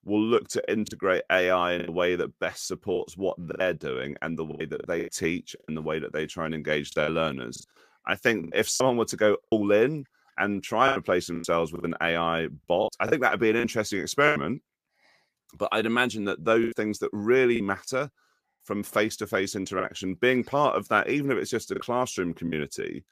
will look to integrate AI in a way that best supports what they're doing and the way that they teach and the way that they try and engage their learners i think that if someone were to go all in and try and replace themselves with an ai bot i think that would be an interesting experiment but i'd imagine that those things that really matter from face to face interaction being part of that even if it's just a classroom community